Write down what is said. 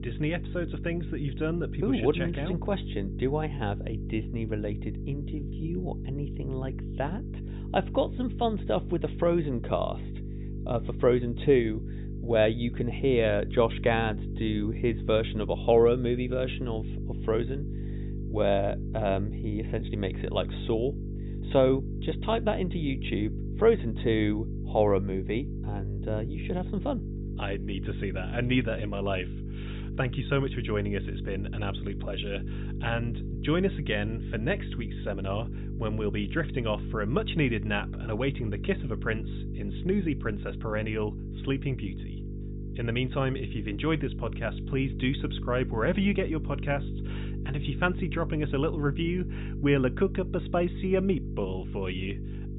Disney episodes of things that you've done that people Ooh, should check out? What an interesting out? question. Do I have a Disney-related interview or anything like that? I've got some fun stuff with the Frozen cast uh, for Frozen Two, where you can hear Josh Gad do his version of a horror movie version of of Frozen, where um, he essentially makes it like Saw. So, just type that into YouTube, Frozen 2 horror movie, and uh, you should have some fun. I need to see that. I need that in my life. Thank you so much for joining us. It's been an absolute pleasure. And join us again for next week's seminar when we'll be drifting off for a much needed nap and awaiting the kiss of a prince in Snoozy Princess Perennial Sleeping Beauty. In the meantime, if you've enjoyed this podcast, please do subscribe wherever you get your podcasts. And if you fancy dropping us a little review, we'll cook up a spicy meatball for you